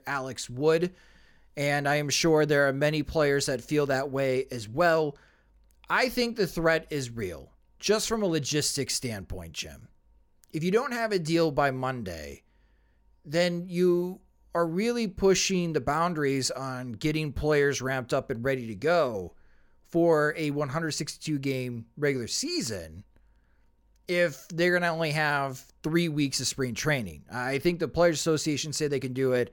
Alex Wood. And I am sure there are many players that feel that way as well. I think the threat is real, just from a logistics standpoint, Jim. If you don't have a deal by Monday, then you are really pushing the boundaries on getting players ramped up and ready to go for a 162 game regular season if they're going to only have three weeks of spring training. I think the Players Association say they can do it.